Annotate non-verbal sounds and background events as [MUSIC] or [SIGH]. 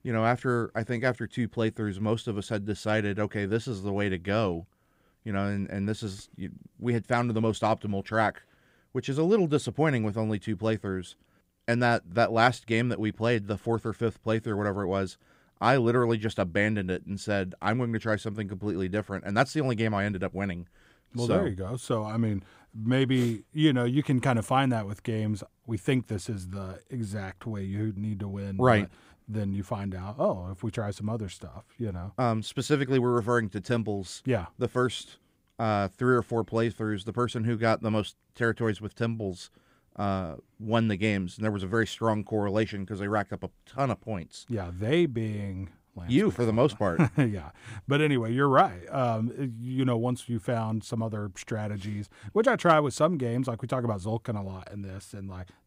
you know, after I think after two playthroughs, most of us had decided, okay, this is the way to go. You know, and, and this is you, we had found the most optimal track, which is a little disappointing with only two playthroughs. And that that last game that we played, the fourth or fifth playthrough, whatever it was, I literally just abandoned it and said, "I'm going to try something completely different." And that's the only game I ended up winning. Well, so. there you go. So I mean, maybe you know you can kind of find that with games. We think this is the exact way you need to win, right? Then you find out, oh, if we try some other stuff, you know. Um, specifically, we're referring to Timbles. Yeah. The first uh, three or four playthroughs, the person who got the most territories with Timbles uh, won the games. And there was a very strong correlation because they racked up a ton of points. Yeah. They being Lance you for know. the most part. [LAUGHS] yeah. But anyway, you're right. Um, you know, once you found some other strategies, which I try with some games, like we talk about Zulkin a lot in this, and like